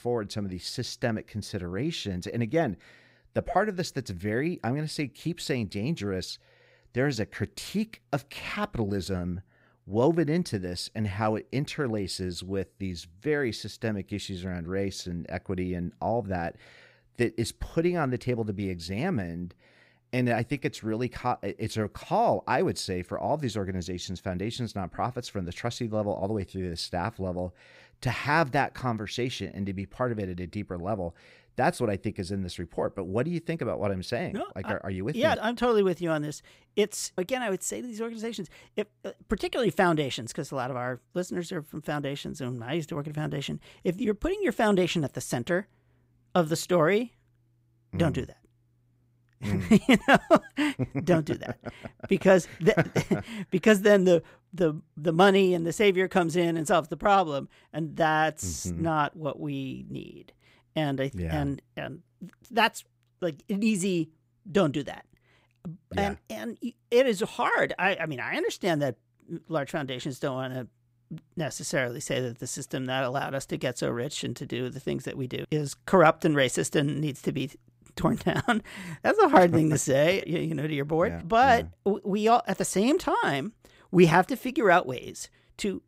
some of these systemic considerations and again the part of this that's very i'm going to say keep saying dangerous there's a critique of capitalism woven into this and how it interlaces with these very systemic issues around race and equity and all of that that is putting on the table to be examined and I think it's really co- it's a call I would say for all of these organizations, foundations, nonprofits, from the trustee level all the way through the staff level, to have that conversation and to be part of it at a deeper level. That's what I think is in this report. But what do you think about what I'm saying? No, like, are, I, are you with? Yeah, me? Yeah, I'm totally with you on this. It's again, I would say to these organizations, if, particularly foundations, because a lot of our listeners are from foundations, and I used to work at a foundation. If you're putting your foundation at the center of the story, mm. don't do that. you know, don't do that, because the, because then the the the money and the savior comes in and solves the problem, and that's mm-hmm. not what we need. And I yeah. and and that's like an easy don't do that. And yeah. and it is hard. I I mean I understand that large foundations don't want to necessarily say that the system that allowed us to get so rich and to do the things that we do is corrupt and racist and needs to be. Torn down. That's a hard thing to say, you know, to your board. Yeah, but yeah. we all, at the same time, we have to figure out ways to